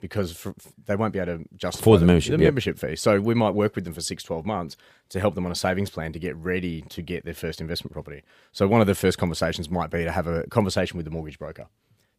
because for, they won't be able to just for the, the, membership, the yeah. membership fee so we might work with them for 6-12 months to help them on a savings plan to get ready to get their first investment property so one of the first conversations might be to have a conversation with the mortgage broker